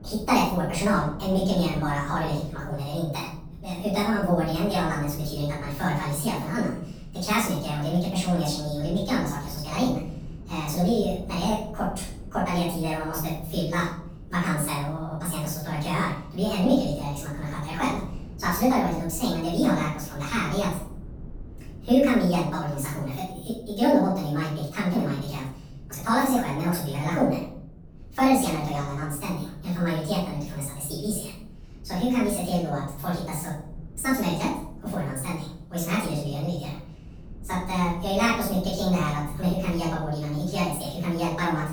hitta rätt vårdpersonal är mycket mer än bara har du legitimation eller inte. Utövar man vård i en del av landet så betyder det inte att man är för kvalificerad för en annan. Det krävs mycket och det är mycket personlighetskemi och det är mycket andra saker som spelar in. Så då blir det ju när det är kort, korta ledtider och man måste fylla vakanser och patienter som står i köar. Då blir det ännu mycket viktigare liksom att kunna sköta det själv. Så absolut har det varit en uppsving men det vi har lärt oss från det här är att hur kan vi hjälpa organisationer? För i, i, i grund och botten är ju MyPick, tanken med MyPick är att man ska tala för sig själv men också bygga relationer. Förr eller senare tar ju alla en anställning, i alla fall majoriteten utifrån den statistik vi ser. Så hur kan vi se till då att folk hittar så snabbt som möjligt rätt och få en anställning. Och i sådana här tider så blir det ju ännu viktigare. Så att uh, vi har ju lärt oss mycket kring det här att, uh, men hur kan vi hjälpa vårdgivarna i ytterligare ett steg? Hur kan vi hjälpa dem att